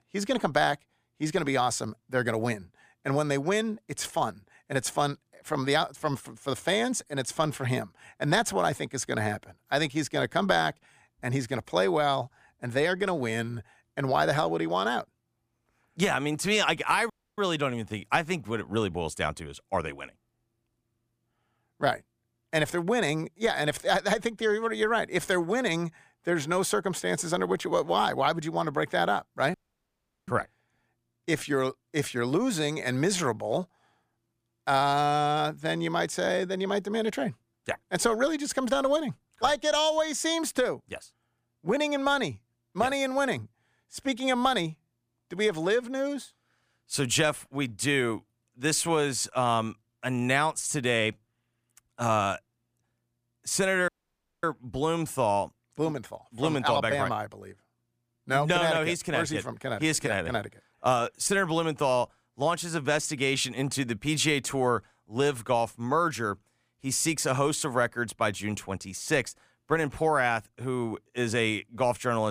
He's going to come back. He's going to be awesome. They're going to win, and when they win, it's fun, and it's fun from the from, from for the fans, and it's fun for him. And that's what I think is going to happen. I think he's going to come back, and he's going to play well, and they are going to win. And why the hell would he want out? Yeah, I mean, to me, I, I really don't even think. I think what it really boils down to is, are they winning? Right. And if they're winning, yeah. And if I think you're right, if they're winning, there's no circumstances under which what? Why? Why would you want to break that up, right? Correct. If you're if you're losing and miserable, uh, then you might say then you might demand a trade. Yeah. And so it really just comes down to winning, like it always seems to. Yes. Winning and money, money yeah. and winning. Speaking of money, do we have live news? So Jeff, we do. This was um, announced today. Uh, senator blumenthal blumenthal blumenthal Alabama, back right. i believe no no connecticut. no he's connecticut. Or is he from connecticut he's yeah, Connecticut. connecticut uh, senator blumenthal launches investigation into the pga tour live golf merger he seeks a host of records by june 26th brennan porath who is a golf